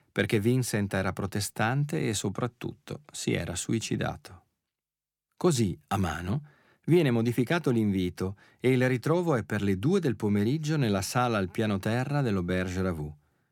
perché Vincent era protestante e soprattutto si era suicidato. Così, a mano, viene modificato l'invito e il ritrovo è per le 2 del pomeriggio nella sala al piano terra dell'Oberger Vou.